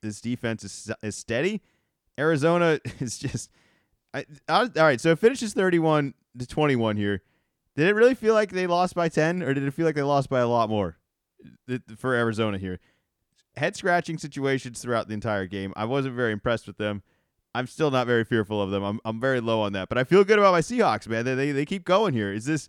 This defense is, is steady. Arizona is just. I, I, all right, so it finishes 31 to 21 here. Did it really feel like they lost by 10 or did it feel like they lost by a lot more for Arizona here? Head scratching situations throughout the entire game. I wasn't very impressed with them. I'm still not very fearful of them. I'm, I'm very low on that. But I feel good about my Seahawks, man. They, they, they keep going here. Is this